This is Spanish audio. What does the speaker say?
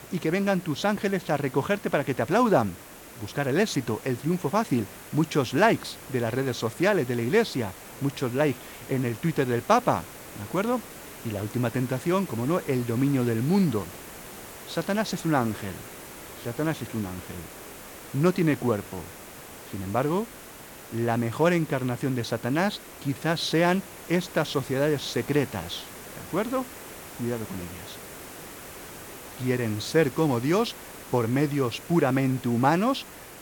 y que vengan tus ángeles a recogerte para que te aplaudan. Buscar el éxito, el triunfo fácil, muchos likes de las redes sociales de la iglesia, muchos likes en el Twitter del Papa, ¿de acuerdo? Y la última tentación, como no, el dominio del mundo. Satanás es un ángel, Satanás es un ángel, no tiene cuerpo. Sin embargo, la mejor encarnación de Satanás quizás sean estas sociedades secretas, ¿de acuerdo? Cuidado con ellas. Quieren ser como Dios por medios puramente humanos,